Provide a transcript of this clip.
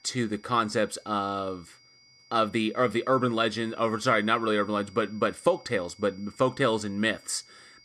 to the concepts of of the of the urban legend. Or sorry, not really urban legend, but but folk tales, but folk tales and myths